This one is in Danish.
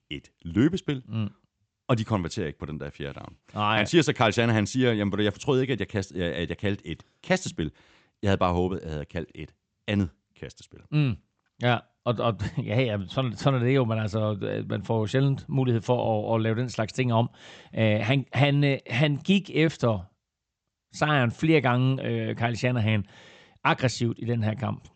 et løbespil. Mm og de konverterer ikke på den der fjerde down. Nej. Han siger så, at Karl-Sjander, han siger, Jamen, jeg fortrød ikke, at jeg, kast, at jeg kaldte et kastespil. Jeg havde bare håbet, at jeg havde kaldt et andet kastespil. Mm. Ja, og, og ja, ja, sådan, sådan er det jo, men altså, man får sjældent mulighed for at, at lave den slags ting om. Uh, han, han, uh, han gik efter sejren flere gange, Karl-Sjander uh, han, aggressivt i den her kamp.